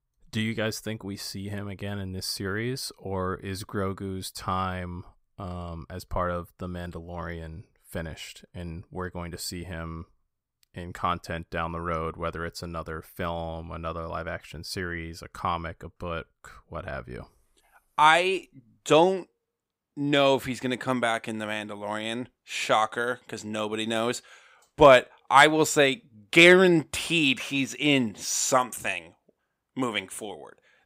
Do you guys think we see him again in this series? Or is Grogu's time. Um, as part of The Mandalorian finished, and we're going to see him in content down the road, whether it's another film, another live action series, a comic, a book, what have you. I don't know if he's going to come back in The Mandalorian. Shocker, because nobody knows. But I will say guaranteed he's in something moving forward.